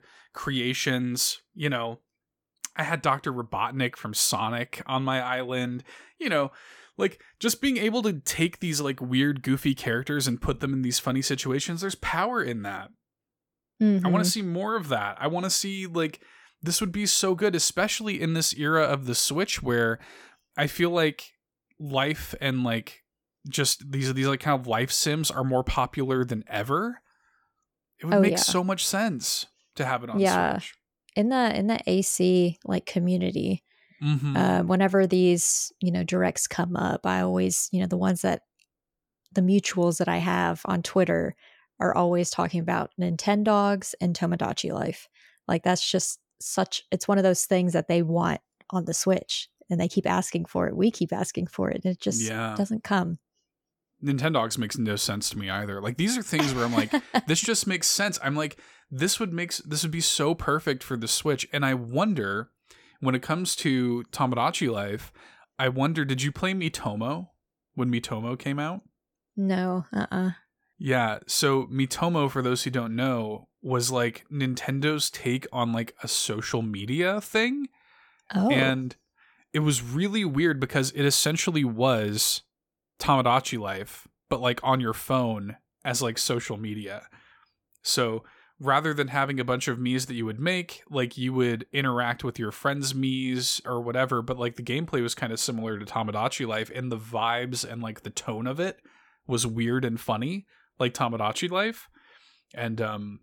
creations you know i had dr robotnik from sonic on my island you know like just being able to take these like weird, goofy characters and put them in these funny situations, there's power in that. Mm-hmm. I want to see more of that. I wanna see like this would be so good, especially in this era of the Switch where I feel like life and like just these are these like kind of life sims are more popular than ever. It would oh, make yeah. so much sense to have it on yeah. Switch. Yeah. In the in the AC like community. Mm-hmm. Uh, Whenever these you know directs come up, I always you know the ones that the mutuals that I have on Twitter are always talking about Nintendogs and Tomodachi Life. Like that's just such it's one of those things that they want on the Switch and they keep asking for it. We keep asking for it. And it just yeah. doesn't come. Nintendogs makes no sense to me either. Like these are things where I'm like, this just makes sense. I'm like, this would makes this would be so perfect for the Switch, and I wonder. When it comes to Tamodachi Life, I wonder, did you play Mitomo when Mitomo came out? No. Uh uh-uh. uh. Yeah. So Mitomo, for those who don't know, was like Nintendo's take on like a social media thing. Oh. And it was really weird because it essentially was Tamodachi Life, but like on your phone as like social media. So rather than having a bunch of mii's that you would make like you would interact with your friends mii's or whatever but like the gameplay was kind of similar to Tamodachi life and the vibes and like the tone of it was weird and funny like Tamodachi life and um,